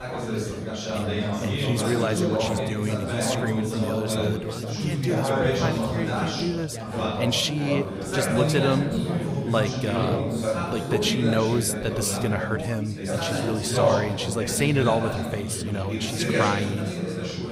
And, and he's realizing what she's doing and he's screaming from the other side of the door, like, you can't do this. We're going to find a cure. You can't do this. And she just looks at him like, uh, like that, she knows that this is gonna hurt him, and she's really sorry, and she's like saying it all with her face, you know, and she's crying,